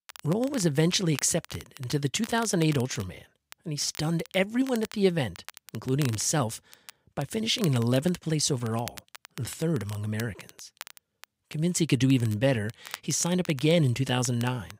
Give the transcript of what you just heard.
Roll was eventually accepted into the 2008 Ultraman, and he stunned everyone at the event, including himself, by finishing in 11th place overall and third among Americans. Convinced he could do even better, he signed up again in 2009.